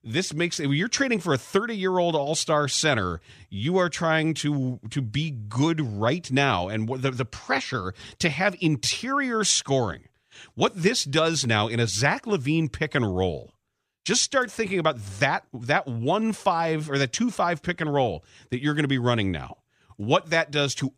This makes you're trading for a 30 year old All Star center. You are trying to, to be good right now, and the the pressure to have interior scoring. What this does now in a Zach Levine pick and roll, just start thinking about that that one five or that two five pick and roll that you're going to be running now. What that does to